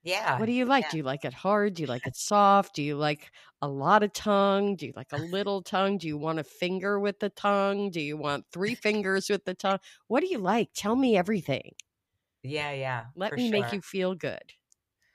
Yeah. What do you like? Yeah. Do you like it hard? Do you like it soft? Do you like a lot of tongue? Do you like a little tongue? Do you want a finger with the tongue? Do you want three fingers with the tongue? What do you like? Tell me everything. Yeah. Yeah. Let me sure. make you feel good.